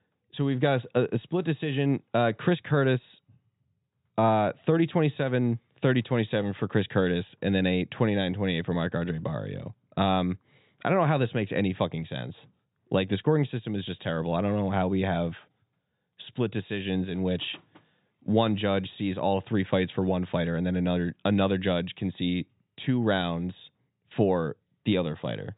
so we've got a, a split decision uh, chris curtis 30-27 uh, 30-27 for Chris Curtis and then a 29-28 for Mark andre Barrio. Um, I don't know how this makes any fucking sense. Like the scoring system is just terrible. I don't know how we have split decisions in which one judge sees all three fights for one fighter and then another another judge can see two rounds for the other fighter.